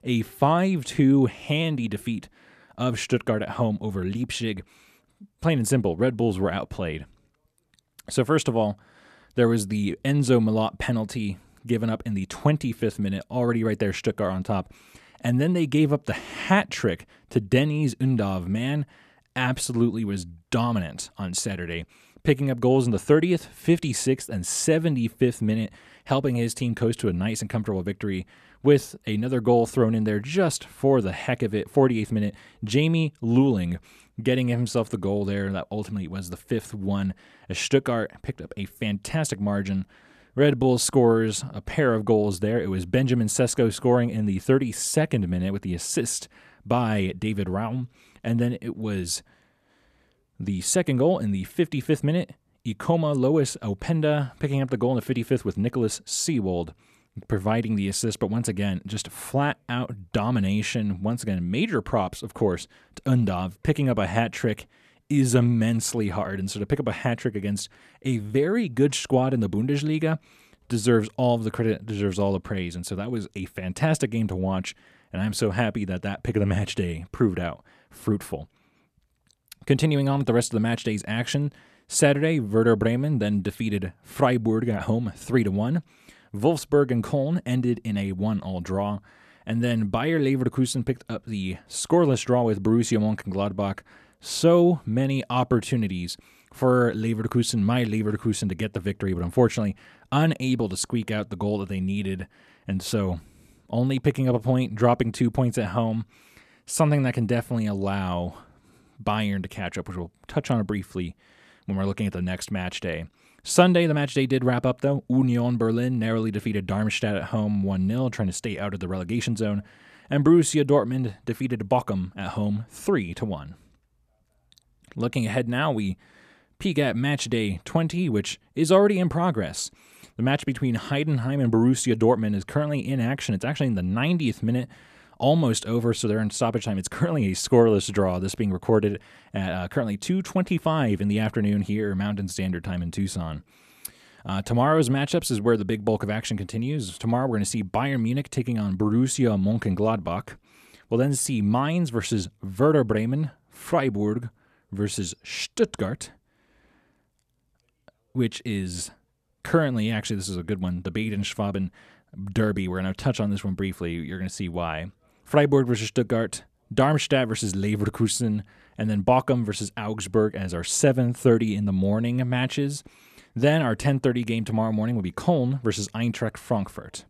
A 5-2 handy defeat of Stuttgart at home over Leipzig. Plain and simple, Red Bulls were outplayed. So first of all, there was the Enzo Malot penalty given up in the 25th minute. Already right there, Stuttgart on top, and then they gave up the hat trick to Denny's Undav. Man, absolutely was dominant on Saturday, picking up goals in the 30th, 56th, and 75th minute, helping his team coast to a nice and comfortable victory with another goal thrown in there just for the heck of it. 48th minute, Jamie Luling getting himself the goal there. That ultimately was the fifth one. As Stuttgart picked up a fantastic margin. Red Bull scores a pair of goals there. It was Benjamin Sesko scoring in the 32nd minute with the assist by David Raum. And then it was the second goal in the 55th minute, Ikoma Lois Openda picking up the goal in the 55th with Nicholas Seewald. Providing the assist, but once again, just flat out domination. Once again, major props, of course, to Undav picking up a hat trick is immensely hard, and so to pick up a hat trick against a very good squad in the Bundesliga deserves all of the credit, deserves all the praise, and so that was a fantastic game to watch, and I'm so happy that that pick of the match day proved out fruitful. Continuing on with the rest of the match day's action, Saturday, Werder Bremen then defeated Freiburg at home three to one wolfsburg and cologne ended in a one-all draw and then bayer leverkusen picked up the scoreless draw with Borussia monchengladbach so many opportunities for leverkusen my leverkusen to get the victory but unfortunately unable to squeak out the goal that they needed and so only picking up a point dropping two points at home something that can definitely allow bayern to catch up which we'll touch on briefly when we're looking at the next match day Sunday, the match day did wrap up though. Union Berlin narrowly defeated Darmstadt at home 1 0, trying to stay out of the relegation zone. And Borussia Dortmund defeated Bochum at home 3 1. Looking ahead now, we peek at match day 20, which is already in progress. The match between Heidenheim and Borussia Dortmund is currently in action. It's actually in the 90th minute. Almost over, so they're in stoppage time. It's currently a scoreless draw. This being recorded at uh, currently 2:25 in the afternoon here, Mountain Standard Time in Tucson. Uh, tomorrow's matchups is where the big bulk of action continues. Tomorrow we're going to see Bayern Munich taking on Borussia Mönchengladbach. We'll then see Mainz versus Werder Bremen, Freiburg versus Stuttgart, which is currently actually this is a good one, the Baden Schwaben Derby. We're going to touch on this one briefly. You're going to see why freiburg versus stuttgart darmstadt versus leverkusen and then bockum versus augsburg as our 7.30 in the morning matches then our 10.30 game tomorrow morning will be cologne versus eintracht frankfurt